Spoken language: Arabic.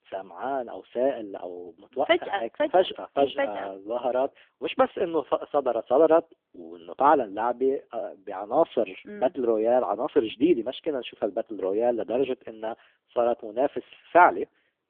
سامعان او سائل او متوقع فجأة هيك فجأة فجأة ظهرت ومش بس انه صدرت صدرت وانه فعلا لعبه بعناصر مم. باتل رويال عناصر جديده مش كنا نشوفها بباتل رويال لدرجه انها صارت منافس فعلي